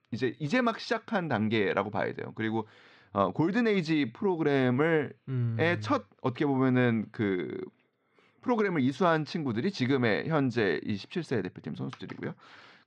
이제 이제 막 시작한 단계라고 봐야 돼요. 그리고 어, 골든 에이지 프로그램을, 음. 의첫 어떻게 보면은 그 프로그램을 이수한 친구들이 지금의 현재 이1 7세 대표팀 선수들이고요.